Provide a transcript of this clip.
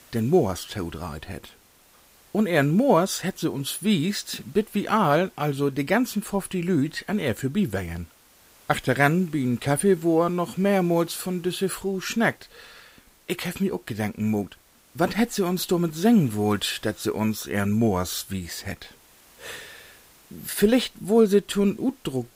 den Moas-Tau hätt. Und ern Moors hätt sie uns wiest, bit wie aal, also de ganzen fofti die an er für bei Ach, Achteran bin Kaffee, wo er noch mehrmals von düsse fru schneckt. Ich hätt mir auch Gedanken mögt. Wat hätt sie uns mit sängen wollt, dat sie uns ern Moors wies hätt? Vielleicht wollt sie tun Utdruck